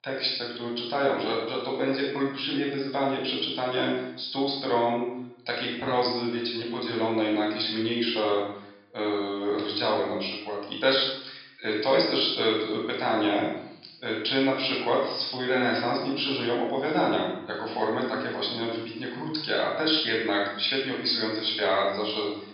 tekście, który czytają, że, że to będzie olbrzymie wyzwanie przeczytanie stu stron takiej prozy, wiecie, niepodzielonej na jakieś mniejsze y, rozdziały, na przykład. I też y, to jest też y, y, pytanie. Czy na przykład swój renesans nie przeżyją opowiadania jako formy takie właśnie wybitnie krótkie, a też jednak świetnie opisujące świat, zawsze